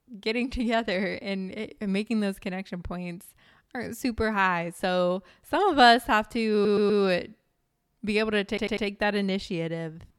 Getting together and, it, and making those connection points aren't super high. So, some of us have to be able to take that initiative